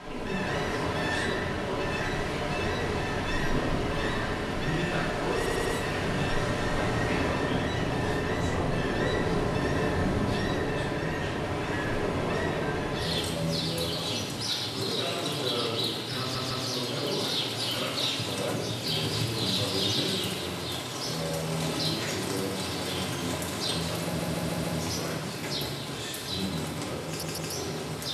и внутри России. Все. Точка. И это все просто. Ну. Не так просто, как ты формулируешь просто. На самом деле не все так просто, конечно. Вот. Но посмотрим. посмотрим. С другой стороны, вот к нашему разговору хочу красочки добавить: сегодня стало известно, что бывший руководитель Украинского института национальной памяти, ныне он депутат верховной.